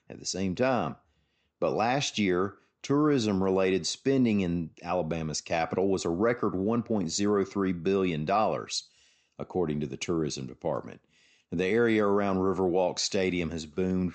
at the same time. But last year, tourism related spending in Alabama's capital was a record $1.03 billion, according to the tourism department the area around riverwalk stadium has boomed